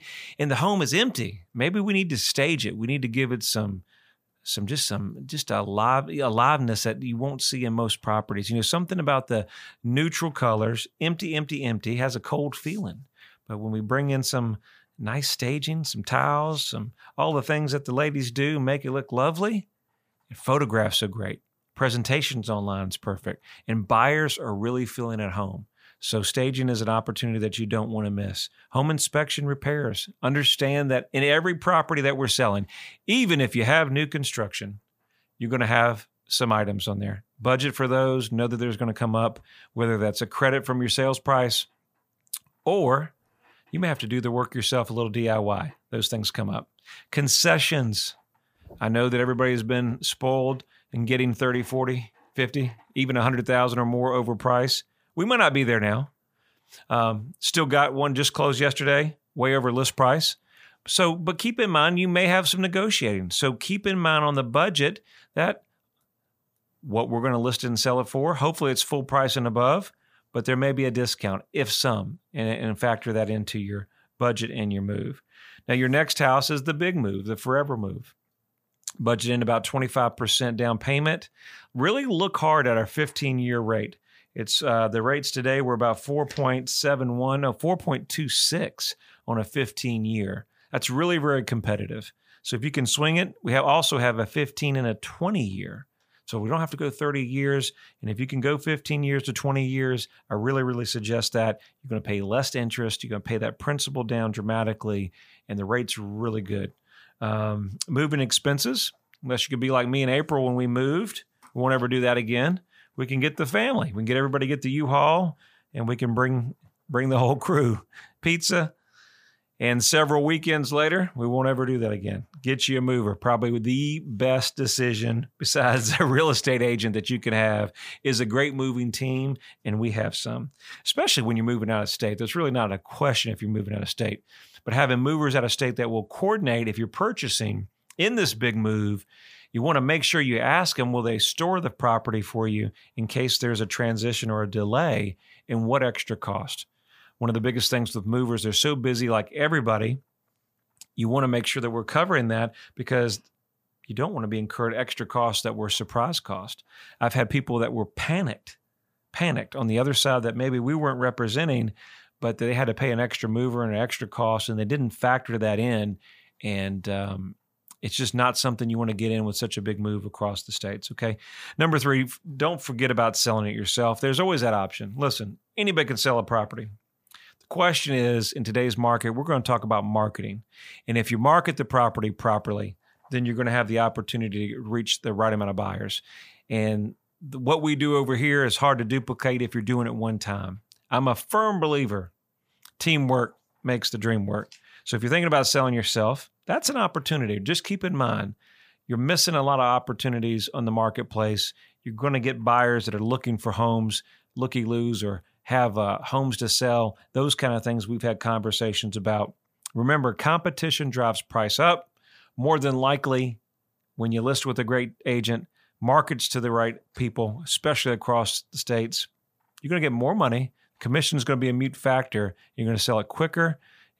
and the home is empty maybe we need to stage it we need to give it some some just some just a live aliveness that you won't see in most properties. You know, something about the neutral colors, empty, empty, empty has a cold feeling. But when we bring in some nice staging, some tiles, some all the things that the ladies do make it look lovely, and photographs are great, presentations online is perfect, and buyers are really feeling at home. So staging is an opportunity that you don't want to miss. Home inspection repairs. Understand that in every property that we're selling, even if you have new construction, you're going to have some items on there. Budget for those. Know that there's going to come up whether that's a credit from your sales price or you may have to do the work yourself a little DIY. Those things come up. Concessions. I know that everybody has been spoiled and getting 30, 40, 50, even 100,000 or more over price. We might not be there now. Um, still got one just closed yesterday, way over list price. So, but keep in mind, you may have some negotiating. So, keep in mind on the budget that what we're going to list it and sell it for, hopefully it's full price and above, but there may be a discount, if some, and, and factor that into your budget and your move. Now, your next house is the big move, the forever move. Budget in about 25% down payment. Really look hard at our 15 year rate. It's uh, the rates today were about 4.71, no, 4.26 on a 15-year. That's really very competitive. So if you can swing it, we have also have a 15 and a 20-year. So we don't have to go 30 years. And if you can go 15 years to 20 years, I really, really suggest that. You're going to pay less interest. You're going to pay that principal down dramatically. And the rate's really good. Um, moving expenses, unless you could be like me in April when we moved, we won't ever do that again we can get the family we can get everybody to get the u-haul and we can bring, bring the whole crew pizza and several weekends later we won't ever do that again get you a mover probably the best decision besides a real estate agent that you can have is a great moving team and we have some especially when you're moving out of state there's really not a question if you're moving out of state but having movers out of state that will coordinate if you're purchasing in this big move you want to make sure you ask them, will they store the property for you in case there's a transition or a delay and what extra cost? One of the biggest things with movers, they're so busy like everybody. You want to make sure that we're covering that because you don't want to be incurred extra costs that were surprise costs. I've had people that were panicked, panicked on the other side that maybe we weren't representing, but they had to pay an extra mover and an extra cost and they didn't factor that in. And, um, it's just not something you want to get in with such a big move across the states. Okay. Number three, don't forget about selling it yourself. There's always that option. Listen, anybody can sell a property. The question is in today's market, we're going to talk about marketing. And if you market the property properly, then you're going to have the opportunity to reach the right amount of buyers. And what we do over here is hard to duplicate if you're doing it one time. I'm a firm believer teamwork makes the dream work. So if you're thinking about selling yourself, that's an opportunity. Just keep in mind, you're missing a lot of opportunities on the marketplace. You're going to get buyers that are looking for homes, looky lose, or have uh, homes to sell. Those kind of things. We've had conversations about. Remember, competition drives price up. More than likely, when you list with a great agent, markets to the right people, especially across the states, you're going to get more money. Commission is going to be a mute factor. You're going to sell it quicker